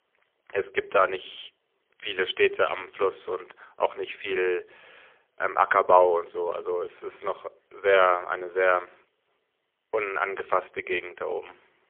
es gibt da nicht viele Städte am Fluss und auch nicht viel. Ähm, Ackerbau und so. Also, es ist noch sehr, eine sehr unangefasste Gegend da oben.